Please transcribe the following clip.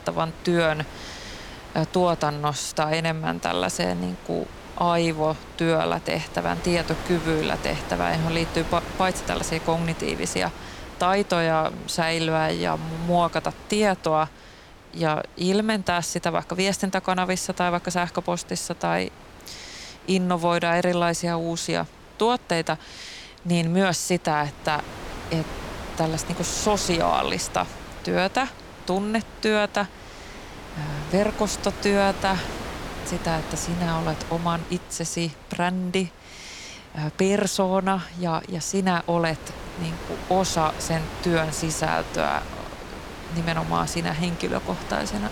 työn tuotannosta enemmän tällaiseen niin kuin aivotyöllä tehtävän, tietokyvyillä tehtävään, johon liittyy paitsi tällaisia kognitiivisia taitoja säilyä ja muokata tietoa ja ilmentää sitä vaikka viestintäkanavissa tai vaikka sähköpostissa tai innovoida erilaisia uusia tuotteita, niin myös sitä, että, Tällaista niin kuin sosiaalista työtä, tunnetyötä, verkostotyötä, sitä, että sinä olet oman itsesi brändi, persona ja, ja sinä olet niin kuin osa sen työn sisältöä nimenomaan sinä henkilökohtaisena